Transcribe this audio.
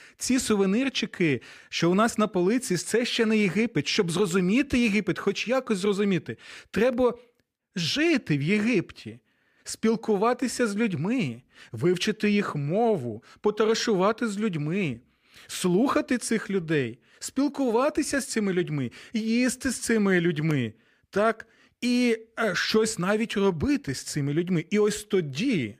ці сувенірчики, що у нас на полиці, це ще не Єгипет, щоб зрозуміти Єгипет, хоч якось зрозуміти, треба жити в Єгипті, спілкуватися з людьми, вивчити їх мову, потаришувати з людьми, слухати цих людей, спілкуватися з цими людьми, їсти з цими людьми, так, і щось навіть робити з цими людьми. І ось тоді.